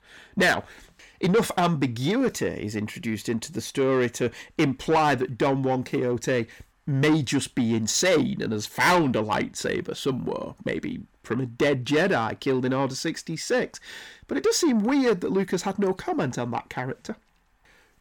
Now, enough ambiguity is introduced into the story to imply that Don Juan Quixote may just be insane and has found a lightsaber somewhere, maybe from a dead Jedi killed in Order 66. But it does seem weird that Lucas had no comment on that character.